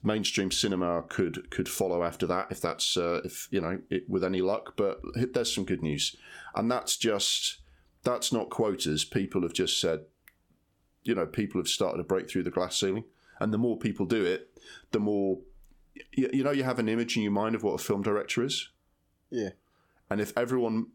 mainstream cinema could, could follow after that, if that's, uh, if, you know, it, with any luck. but there's some good news. and that's just, that's not quotas. people have just said, you know people have started to break through the glass ceiling and the more people do it the more you, you know you have an image in your mind of what a film director is yeah and if everyone